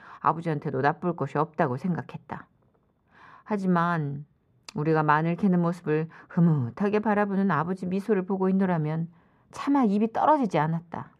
아버지한테도 나쁠 것이 없다고 생각했다. 하지만... 우리가 마늘 캐는 모습을 흐뭇하게 바라보는 아버지 미소를 보고 있노라면 차마 입이 떨어지지